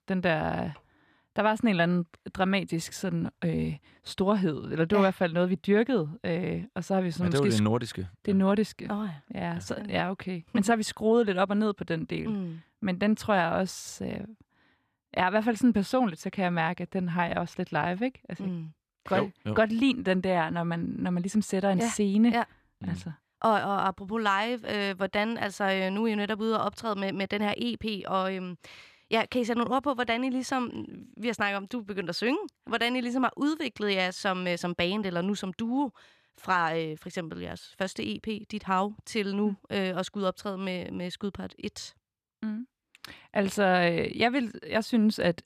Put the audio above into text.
den der der var sådan en eller anden dramatisk sådan øh, storhed eller det var ja. i hvert fald noget vi dyrkede øh, og så har vi sådan ja, det er det nordiske det nordiske oh, ja. Ja, ja. Så, ja okay men så har vi skruet lidt op og ned på den del mm. men den tror jeg også øh, ja i hvert fald sådan personligt så kan jeg mærke at den har jeg også lidt live. Ikke? Altså, mm. ikke? godt jo, jo. godt lin den der når man når man ligesom sætter en ja. scene ja. altså og og apropos live øh, hvordan altså nu er I jo netop ude og optræde med med den her EP og øh, Ja, kan I sætte nogle ord på, hvordan I ligesom, vi har snakket om, du begynder at synge, hvordan I ligesom har udviklet jer som, som band, eller nu som duo, fra øh, for eksempel jeres første EP, Dit Hav, til nu øh, at skud optræde med, med Skudpart 1? Mm. Altså, jeg vil, jeg synes, at,